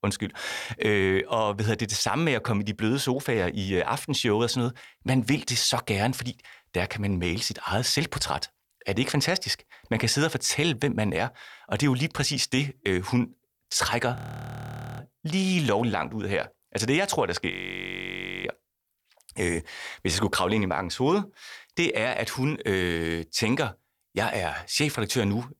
Undskyld. Øh, og ved jeg, det er det samme med at komme i de bløde sofaer i uh, aftenshow og sådan noget. Man vil det så gerne, fordi der kan man male sit eget selvportræt. Er det ikke fantastisk? Man kan sidde og fortælle, hvem man er. Og det er jo lige præcis det, øh, hun trækker lige lovlig langt ud her. Altså, det jeg tror, der sker, øh, hvis jeg skulle kravle ind i magens hoved, det er, at hun øh, tænker... Jeg er chefredaktør nu.